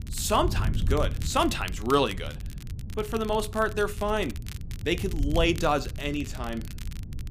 sometimes good. sometimes really good. But for the most part they're fine. They could lay duds anytime.